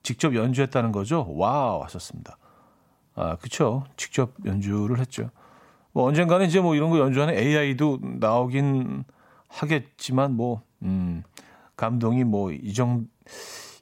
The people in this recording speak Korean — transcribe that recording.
직접 연주했다는 거죠? 와, 왔습니다. 아, 그렇죠. 직접 연주를 했죠. 뭐 언젠가는 이제 뭐 이런 거 연주하는 AI도 나오긴 하겠지만, 뭐, 음, 감동이 뭐, 이정도,